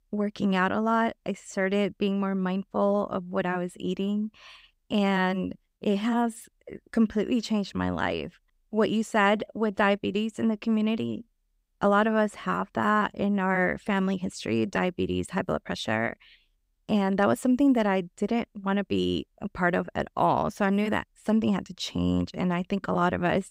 working out a lot. I started being more mindful of what I was eating. And it has completely changed my life. What you said with diabetes in the community, a lot of us have that in our family history diabetes, high blood pressure. And that was something that I didn't want to be a part of at all. So I knew that something had to change. And I think a lot of us